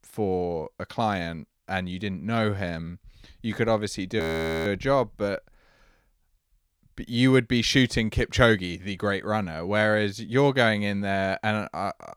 for a client and you didn't know him you could obviously do a job but, but you would be shooting Kipchoge the great runner whereas you're going in there and uh,